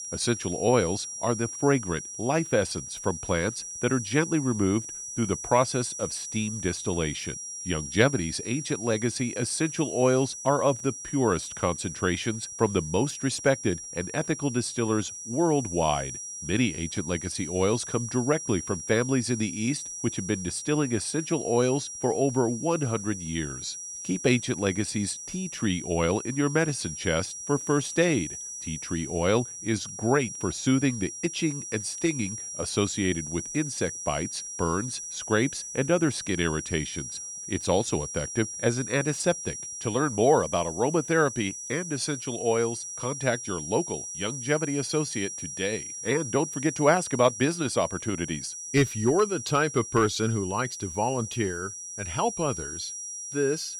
Essential oils are the fragrant life essence from plants that are gently removed through the process of steam distillation. Longevity's ancient legacy, essential oils, are of the purest concentrations from the most respected and ethical distillers worldwide. Many Ancient Legacy oils come directly from families in the East which have been distilling essential oils for over 100 years. Keep Ancient Legacy's tea tree oil in your medicine chest for first aid. Tea tree oil is great for soothing the itching and stinging associated with insect bites, burns, scrapes, and other skin irritations. It's also effective as an antiseptic. To learn more about aromatherapy and essential oils, contact your local longevity associate today. And don't forget to ask about business opportunities. If you're the type of person who likes to volunteer and help others, this